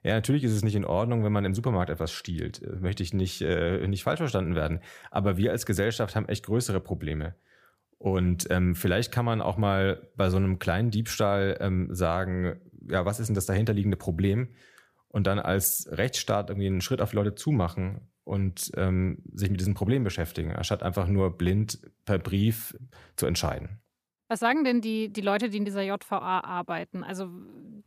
Ja, natürlich ist es nicht in Ordnung, wenn man im Supermarkt etwas stiehlt. Das möchte ich nicht, äh, nicht falsch verstanden werden. Aber wir als Gesellschaft haben echt größere Probleme. Und ähm, vielleicht kann man auch mal bei so einem kleinen Diebstahl ähm, sagen, ja, was ist denn das dahinterliegende Problem, und dann als Rechtsstaat irgendwie einen Schritt auf Leute zumachen und ähm, sich mit diesem Problem beschäftigen, anstatt einfach nur blind per Brief zu entscheiden. Was sagen denn die, die Leute, die in dieser JVA arbeiten? Also,